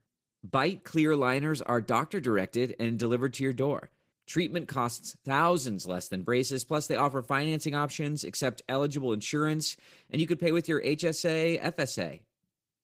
Bite clear liners are doctor directed and delivered to your door. Treatment costs thousands less than braces, plus, they offer financing options, accept eligible insurance, and you could pay with your HSA, FSA.